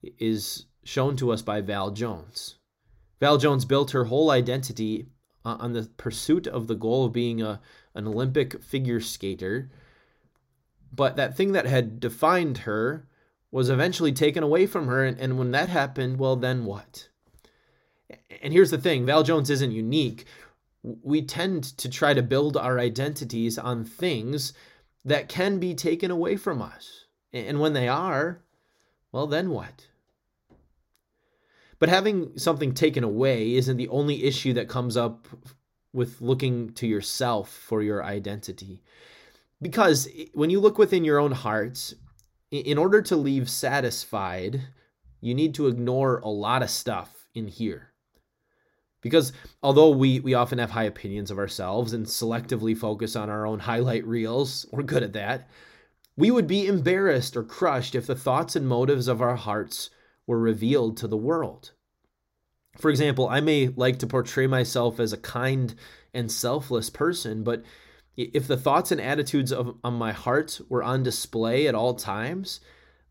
is shown to us by Val Jones. Val Jones built her whole identity on the pursuit of the goal of being a, an Olympic figure skater. But that thing that had defined her was eventually taken away from her. And when that happened, well, then what? and here's the thing, val jones isn't unique. we tend to try to build our identities on things that can be taken away from us. and when they are, well, then what? but having something taken away isn't the only issue that comes up with looking to yourself for your identity. because when you look within your own hearts in order to leave satisfied, you need to ignore a lot of stuff in here. Because although we, we often have high opinions of ourselves and selectively focus on our own highlight reels, we're good at that, we would be embarrassed or crushed if the thoughts and motives of our hearts were revealed to the world. For example, I may like to portray myself as a kind and selfless person, but if the thoughts and attitudes of on my heart were on display at all times,